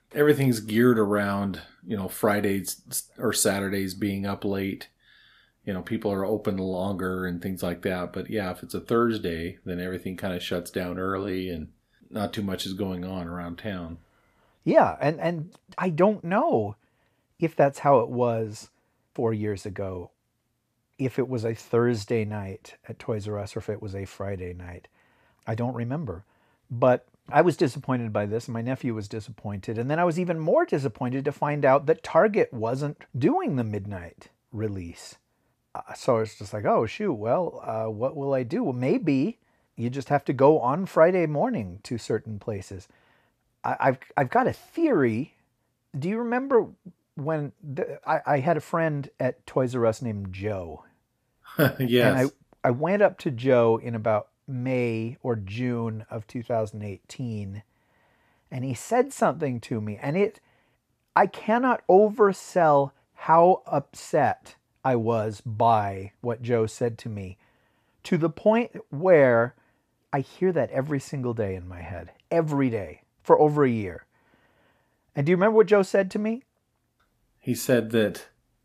everything's geared around, you know, Fridays or Saturdays being up late. You know, people are open longer and things like that. But yeah, if it's a Thursday, then everything kind of shuts down early and not too much is going on around town. Yeah, and, and I don't know. If that's how it was four years ago, if it was a Thursday night at Toys R Us or if it was a Friday night, I don't remember. But I was disappointed by this. My nephew was disappointed. And then I was even more disappointed to find out that Target wasn't doing the midnight release. Uh, so I just like, oh, shoot, well, uh, what will I do? Well, maybe you just have to go on Friday morning to certain places. I, I've, I've got a theory. Do you remember? When the, I, I had a friend at Toys R Us named Joe. yes. And I, I went up to Joe in about May or June of 2018. And he said something to me. And it I cannot oversell how upset I was by what Joe said to me to the point where I hear that every single day in my head, every day for over a year. And do you remember what Joe said to me? He said that